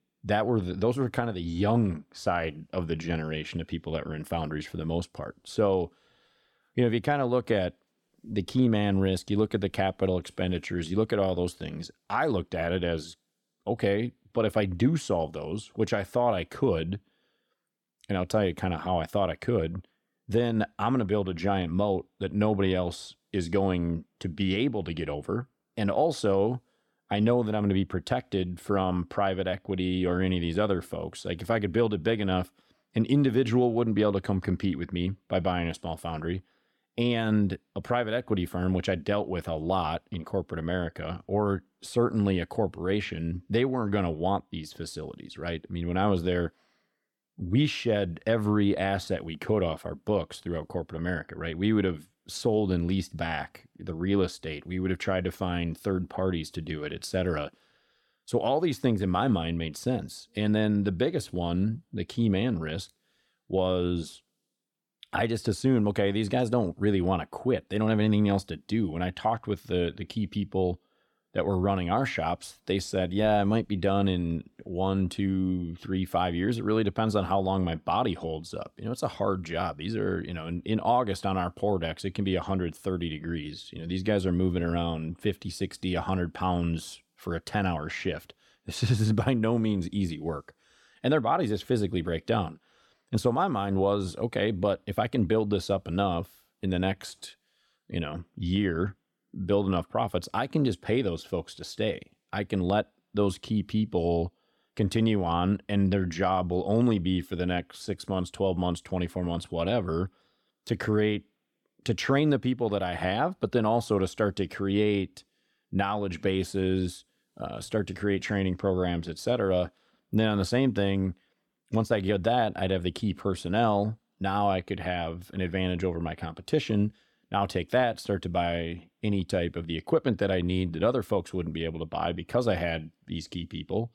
that were the, those were kind of the young side of the generation of people that were in foundries for the most part so you know if you kind of look at the key man risk, you look at the capital expenditures, you look at all those things. I looked at it as okay, but if I do solve those, which I thought I could, and I'll tell you kind of how I thought I could, then I'm going to build a giant moat that nobody else is going to be able to get over. And also, I know that I'm going to be protected from private equity or any of these other folks. Like, if I could build it big enough, an individual wouldn't be able to come compete with me by buying a small foundry. And a private equity firm, which I dealt with a lot in corporate America, or certainly a corporation, they weren't going to want these facilities, right? I mean, when I was there, we shed every asset we could off our books throughout corporate America, right? We would have sold and leased back the real estate. We would have tried to find third parties to do it, et cetera. So all these things in my mind made sense. And then the biggest one, the key man risk was. I just assumed, okay, these guys don't really want to quit. They don't have anything else to do. When I talked with the, the key people that were running our shops, they said, "Yeah, it might be done in one, two, three, five years. It really depends on how long my body holds up." You know, it's a hard job. These are, you know, in, in August on our poor decks, it can be 130 degrees. You know, these guys are moving around 50, 60, 100 pounds for a 10 hour shift. This is by no means easy work, and their bodies just physically break down and so my mind was okay but if i can build this up enough in the next you know year build enough profits i can just pay those folks to stay i can let those key people continue on and their job will only be for the next six months 12 months 24 months whatever to create to train the people that i have but then also to start to create knowledge bases uh, start to create training programs etc then on the same thing once I get that, I'd have the key personnel. Now I could have an advantage over my competition. Now I'll take that, start to buy any type of the equipment that I need that other folks wouldn't be able to buy because I had these key people.